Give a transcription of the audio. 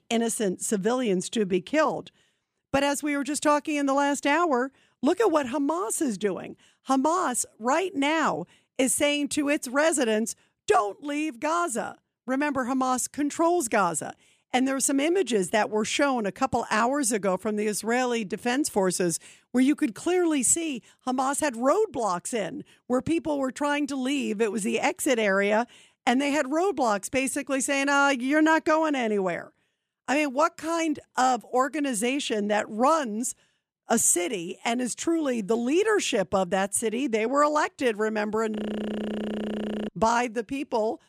innocent civilians to be killed. But as we were just talking in the last hour, look at what Hamas is doing. Hamas right now is saying to its residents, don't leave Gaza. Remember, Hamas controls Gaza. And there were some images that were shown a couple hours ago from the Israeli Defense Forces where you could clearly see Hamas had roadblocks in where people were trying to leave. It was the exit area, and they had roadblocks basically saying, uh, You're not going anywhere. I mean, what kind of organization that runs a city and is truly the leadership of that city? They were elected, remember, a number by the people